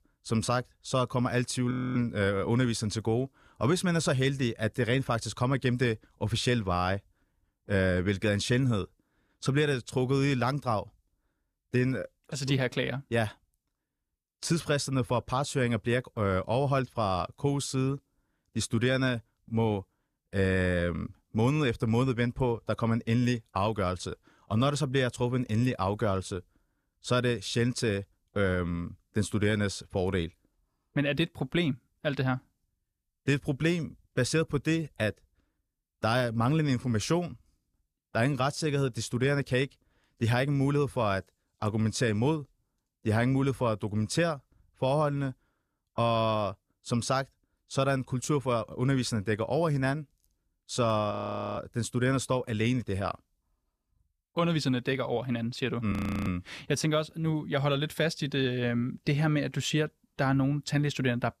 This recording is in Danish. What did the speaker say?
som sagt, så kommer alt tvivlen øh, underviseren til gode. Og hvis man er så heldig, at det rent faktisk kommer gennem det officielle veje, øh, hvilket er en sjældenhed, så bliver det trukket i langdrag. Det er en, altså de her klager? Ja. Tidsfristerne for parshøringer bliver øh, overholdt fra K's side. De studerende må øh, måned efter måned vente på, der kommer en endelig afgørelse. Og når der så bliver truffet en endelig afgørelse, så er det sjældent til øh, den studerendes fordel. Men er det et problem, alt det her? Det er et problem baseret på det, at der er manglende information, der er ingen retssikkerhed, de studerende kan ikke. De har ikke mulighed for at argumentere imod, de har ikke mulighed for at dokumentere forholdene. Og som sagt, så er der en kultur, hvor underviserne dækker over hinanden, så den studerende står alene i det her underviserne dækker over hinanden, siger du. Mm. Jeg tænker også nu, jeg holder lidt fast i det, øh, det her med at du siger, at der er nogen tandlægestuderende der er